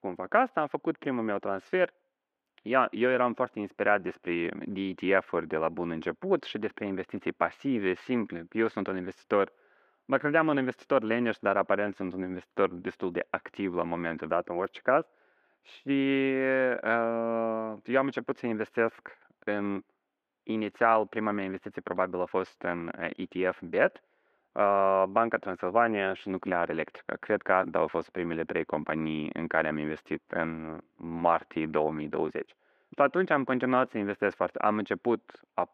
cum fac asta, am făcut primul meu transfer, I-a, eu eram foarte inspirat despre etf uri de la bun început și despre investiții pasive, simple. Eu sunt un investitor, mă credeam un investitor leneș, dar aparent sunt un investitor destul de activ la momentul dat în orice caz. Și uh, eu am început să investesc în inițial, prima mea investiție probabil a fost în ETF BET, uh, Banca Transilvania și Nuclear electrică Cred că au fost primele trei companii în care am investit în martie 2020. atunci am continuat să investesc foarte, am început